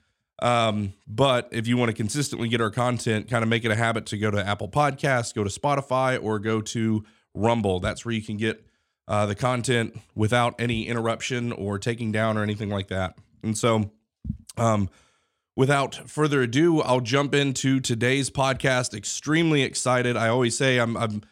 Um, but if you want to consistently get our content, kind of make it a habit to go to Apple podcasts, go to Spotify or go to rumble. That's where you can get, uh, the content without any interruption or taking down or anything like that. And so, um, without further ado, I'll jump into today's podcast. Extremely excited. I always say I'm, I'm